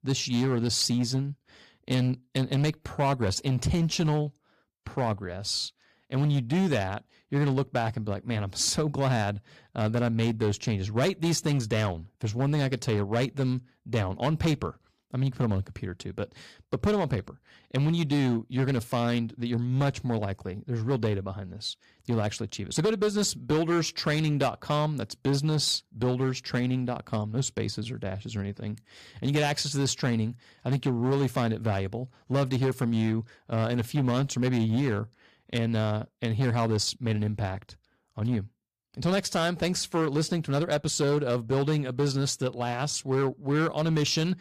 this year or this season and and, and make progress, intentional progress and when you do that you're going to look back and be like man i'm so glad uh, that i made those changes write these things down if there's one thing i could tell you write them down on paper i mean you can put them on a computer too but but put them on paper and when you do you're going to find that you're much more likely there's real data behind this you'll actually achieve it so go to businessbuilderstraining.com that's businessbuilderstraining.com no spaces or dashes or anything and you get access to this training i think you'll really find it valuable love to hear from you uh, in a few months or maybe a year and uh, and hear how this made an impact on you. Until next time, thanks for listening to another episode of Building a Business That Lasts, where we're on a mission